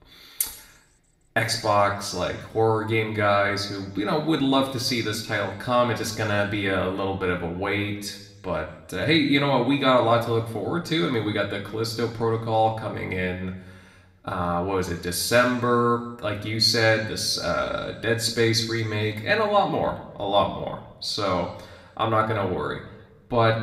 uh, xbox like horror game guys who you know would love to see this title come it's just gonna be a little bit of a wait but uh, hey you know what we got a lot to look forward to i mean we got the callisto protocol coming in uh what was it december like you said this uh dead space remake and a lot more a lot more so i'm not gonna worry but